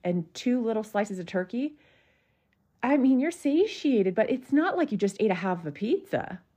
and two little slices of turkey. I mean, you're satiated, but it's not like you just ate a half a pizza.